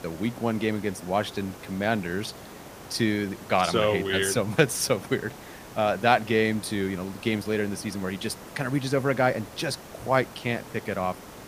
the week one game against the Washington Commanders to the, God. I'm so it's that so, so weird uh, that game to, you know, games later in the season where he just kind of reaches over a guy and just quite can't pick it off.